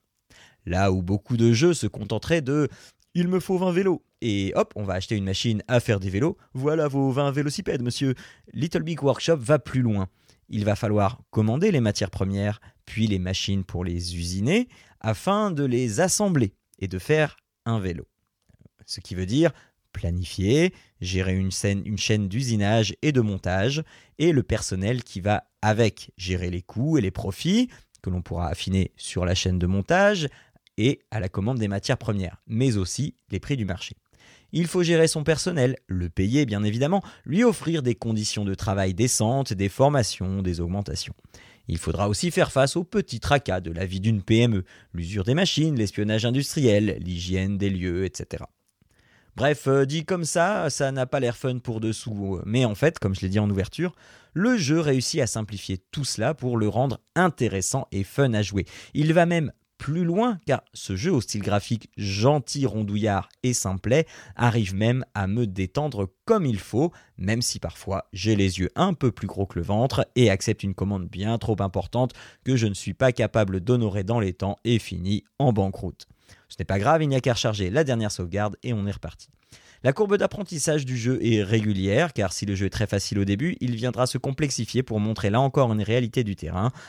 Là où beaucoup de jeux se contenteraient de « il me faut 20 vélos » et hop, on va acheter une machine à faire des vélos, voilà vos 20 vélocipèdes monsieur, Little Big Workshop va plus loin. Il va falloir commander les matières premières, puis les machines pour les usiner, afin de les assembler et de faire un vélo. Ce qui veut dire planifier, gérer une chaîne, une chaîne d'usinage et de montage, et le personnel qui va avec gérer les coûts et les profits, que l'on pourra affiner sur la chaîne de montage et à la commande des matières premières, mais aussi les prix du marché. Il faut gérer son personnel, le payer bien évidemment, lui offrir des conditions de travail décentes, des formations, des augmentations. Il faudra aussi faire face aux petits tracas de la vie d'une PME, l'usure des machines, l'espionnage industriel, l'hygiène des lieux, etc. Bref, dit comme ça, ça n'a pas l'air fun pour dessous, mais en fait, comme je l'ai dit en ouverture, le jeu réussit à simplifier tout cela pour le rendre intéressant et fun à jouer. Il va même... Plus loin, car ce jeu au style graphique gentil, rondouillard et simplet arrive même à me détendre comme il faut, même si parfois j'ai les yeux un peu plus gros que le ventre et accepte une commande bien trop importante que je ne suis pas capable d'honorer dans les temps et finit en banqueroute. Ce n'est pas grave, il n'y a qu'à recharger la dernière sauvegarde et on est reparti. La courbe d'apprentissage du jeu est régulière car si le jeu est très facile au début, il viendra se complexifier pour montrer là encore une réalité du terrain.